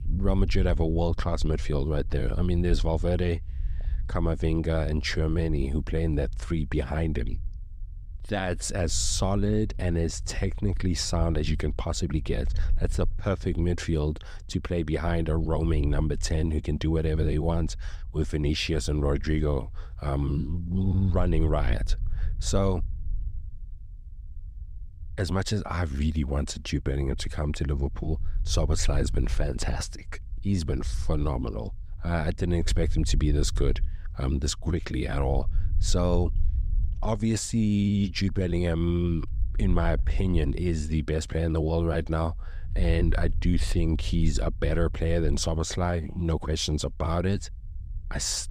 should have a world class midfield right there. I mean, there's Valverde, Kamavinga, and Churmeni who play in that three behind him. That's as solid and as technically sound as you can possibly get. That's the perfect midfield to play behind a roaming number ten who can do whatever they want with Vinicius and Rodrigo um, mm-hmm. running riot. So, as much as I really wanted Benninger to come to Liverpool, Soberslay's been fantastic. He's been phenomenal. Uh, I didn't expect him to be this good, um, this quickly at all. So. Obviously, Jude Bellingham, in my opinion, is the best player in the world right now, and I do think he's a better player than Sabaslai No questions about it. I